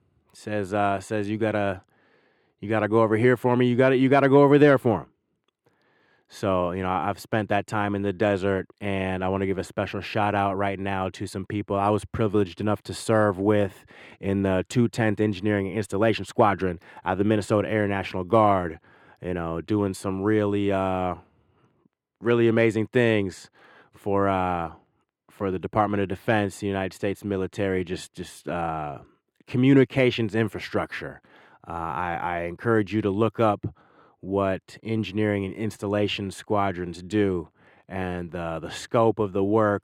says uh says you gotta you gotta go over here for me. You gotta you gotta go over there for him. So you know, I've spent that time in the desert, and I want to give a special shout out right now to some people I was privileged enough to serve with in the two tenth Engineering Installation Squadron out of the Minnesota Air National Guard. You know, doing some really, uh really amazing things for uh for the Department of Defense, the United States military, just just uh communications infrastructure. Uh, I, I encourage you to look up what engineering and installation squadrons do and uh, the scope of the work